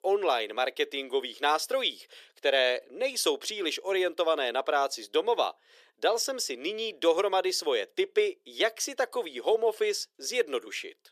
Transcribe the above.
online marketingových nástrojích, které nejsou příliš orientované na práci z domova, dal jsem si nyní dohromady svoje typy, jak si takový home office zjednodušit.